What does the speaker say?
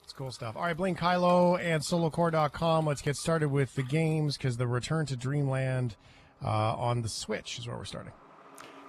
It's cool stuff. All right, blinkhylo and solocore.com. Let's get started with the games cuz the Return to Dreamland uh, on the Switch is where we're starting.